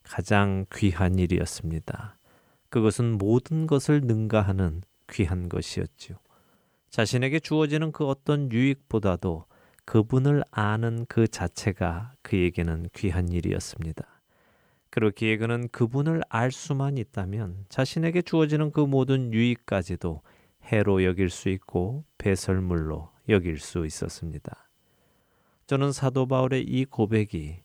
가장 귀한 일이었습니다. 그것은 모든 것을 능가하는 귀한 것이었죠. 자신에게 주어지는 그 어떤 유익보다도 그분을 아는 그 자체가 그에게는 귀한 일이었습니다. 그러기에 그는 그분을 알 수만 있다면 자신에게 주어지는 그 모든 유익까지도 해로 여길 수 있고 배설물로 여길 수 있었습니다. 저는 사도 바울의 이 고백이